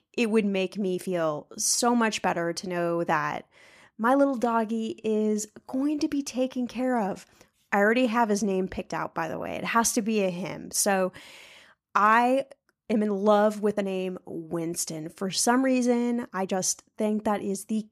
it would make me feel so much better to know that my little doggy is going to be taken care of. I already have his name picked out, by the way, it has to be a him. So I I'm in love with the name Winston. For some reason, I just think that is the